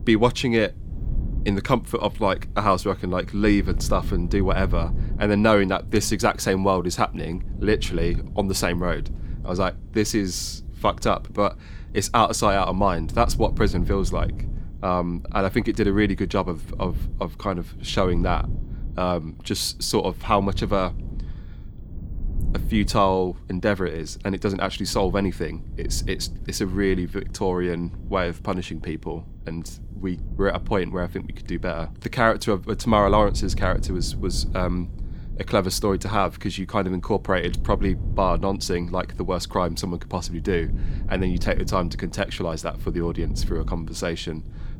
be watching it in the comfort of like a house where I can like leave and stuff and do whatever, and then knowing that this exact same world is happening literally on the same road. I was like, this is fucked up, but it's out of sight, out of mind. That's what prison feels like, um, and I think it did a really good job of of of kind of showing that. Um, just sort of how much of a a futile endeavour it is, and it doesn't actually solve anything. It's it's it's a really Victorian way of punishing people, and we we're at a point where I think we could do better. The character of uh, Tamara Lawrence's character was was um, a clever story to have because you kind of incorporated probably bar noncing like the worst crime someone could possibly do, and then you take the time to contextualize that for the audience through a conversation